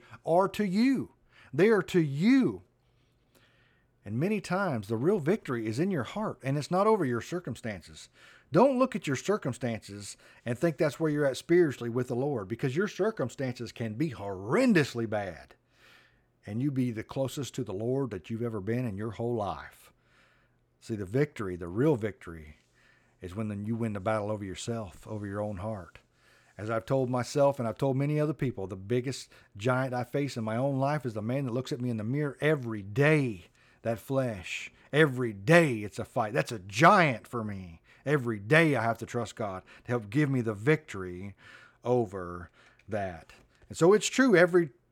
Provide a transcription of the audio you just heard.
are to you. They are to you. And many times, the real victory is in your heart, and it's not over your circumstances. Don't look at your circumstances and think that's where you're at spiritually with the Lord, because your circumstances can be horrendously bad, and you be the closest to the Lord that you've ever been in your whole life. See, the victory, the real victory, is when you win the battle over yourself, over your own heart. As I've told myself, and I've told many other people, the biggest giant I face in my own life is the man that looks at me in the mirror every day. That flesh. Every day it's a fight. That's a giant for me. Every day I have to trust God to help give me the victory over that. And so it's true. Every,